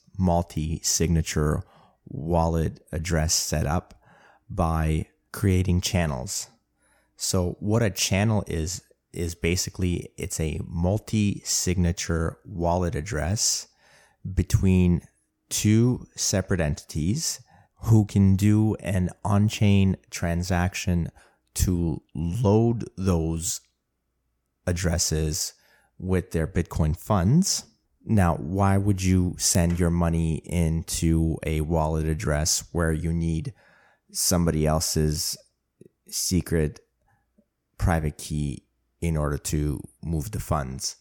multi-signature wallet address setup up by creating channels. So what a channel is is basically, it's a multi-signature wallet address between two separate entities who can do an on-chain transaction to load those addresses, with their Bitcoin funds. Now, why would you send your money into a wallet address where you need somebody else's secret private key in order to move the funds?